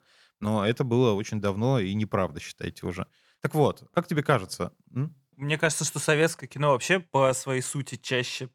Но это было очень давно и неправда, считайте уже. Так вот, как тебе кажется, м? мне кажется, что советское кино вообще по своей сути чаще